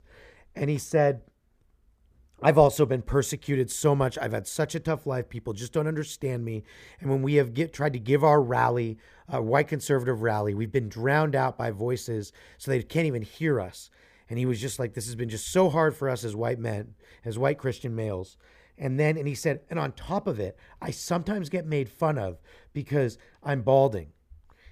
And he said, I've also been persecuted so much. I've had such a tough life. People just don't understand me. And when we have get, tried to give our rally, a white conservative rally, we've been drowned out by voices so they can't even hear us and he was just like this has been just so hard for us as white men as white christian males and then and he said and on top of it i sometimes get made fun of because i'm balding